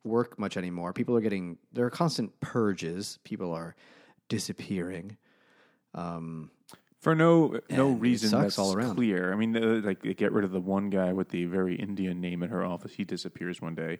work much anymore. People are getting there are constant purges. People are disappearing. Um. For no no yeah, reason that's all around clear. I mean, they, like they get rid of the one guy with the very Indian name in her office; he disappears one day.